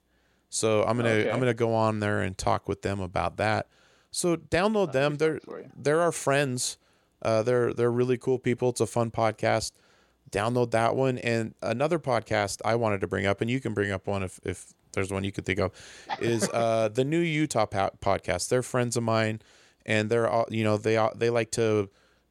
so i'm gonna okay. i'm gonna go on there and talk with them about that so download them they're they're our friends uh they're they're really cool people it's a fun podcast download that one and another podcast i wanted to bring up and you can bring up one if if there's one you could think of, is uh, the new Utah po- podcast. They're friends of mine, and they're all you know they all, they like to